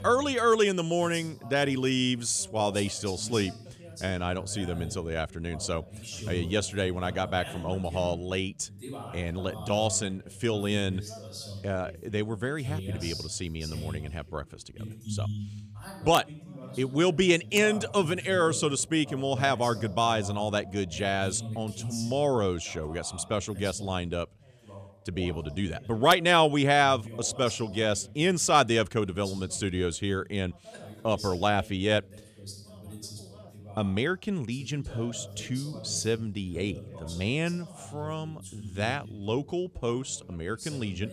early, early in the morning. Daddy leaves while they still sleep and i don't see them until the afternoon so uh, yesterday when i got back from omaha late and let dawson fill in uh, they were very happy to be able to see me in the morning and have breakfast together so but it will be an end of an era so to speak and we'll have our goodbyes and all that good jazz on tomorrow's show we got some special guests lined up to be able to do that but right now we have a special guest inside the evco development studios here in upper lafayette American Legion Post 278. The man from that local post, American Legion,